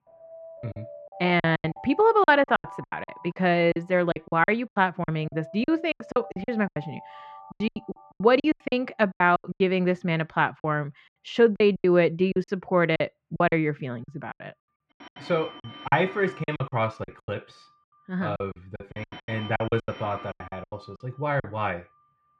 Mm-hmm. And people have a lot of thoughts about it because they're like, Why are you platforming this? Do you think so? Here's my question to you. Do you, what do you think about giving this man a platform? Should they do it? Do you support it? What are your feelings about it? So I first came across like clips uh-huh. of the thing, and that was a thought that I had also. It's like why, why,